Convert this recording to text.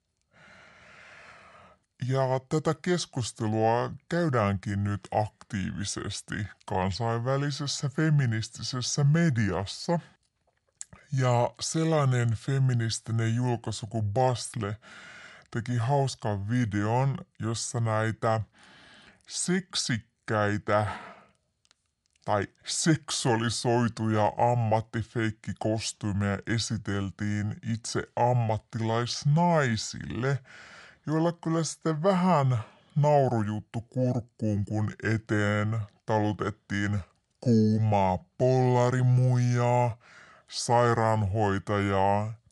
Ja tätä keskustelua käydäänkin nyt aktiivisesti kansainvälisessä feministisessä mediassa. Ja sellainen feministinen julkaisu kuin Basle teki hauskan videon, jossa näitä – seksikkäitä tai seksualisoituja ammattifeikkikostyymejä esiteltiin itse ammattilaisnaisille, joilla kyllä sitten vähän naurujuttu kurkkuun, kun eteen talutettiin kuumaa pollarimuijaa, sairaanhoitajaa